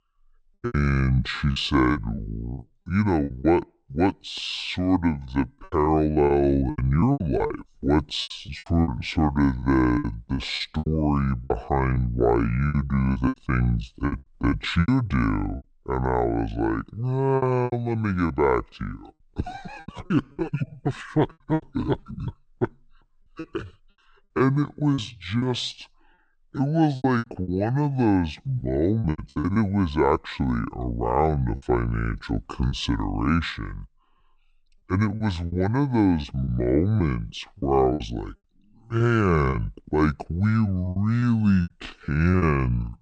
and she said you know what what's sort of the parallel in your life what's sort of, sort of the the story behind why you do the things that that you do and i was like ah, let me get back to you and it was just it was like one of those moments and it was actually around a financial consideration and it was one of those moments where i was like man like we really can